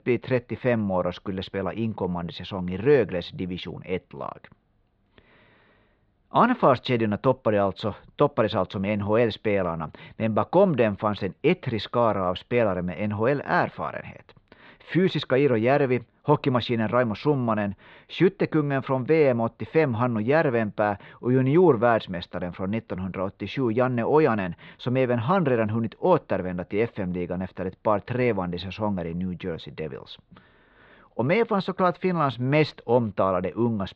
bli 35 år och skulle spela inkommande säsong i Rögles division 1-lag. Anfarskedjorna toppade alltså, toppades alltså med NHL-spelarna, men bakom dem fanns en ettriskara av spelare med NHL-erfarenhet. Fysiska Iro Järvi, Hockeymaskinen Raimo Summanen, skyttekungen från VM 85 Hannu Järvenpää, och juniorvärldsmästaren från 1987 Janne Ojanen, som även han redan hunnit återvända till FM-ligan efter ett par trevande säsonger i New Jersey Devils. Och med såklart Finlands mest omtalade unga